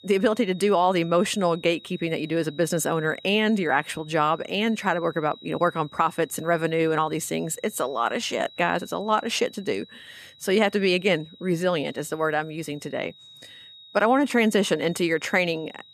the ability to do all the emotional gatekeeping that you do as a business owner and your actual job and try to work about you know work on profits and revenue and all these things it's a lot of shit guys it's a lot of shit to do so you have to be again resilient is the word i'm using today but i want to transition into your training